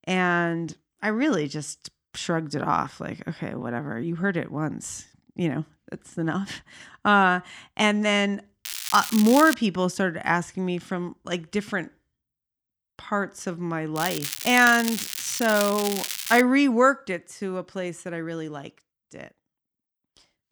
and I really just shrugged it off, like okay, whatever. You heard it once, you know, that's enough. Uh, and then uh, more people started asking me from like different parts of my life, and so I reworked it to a place that I really liked it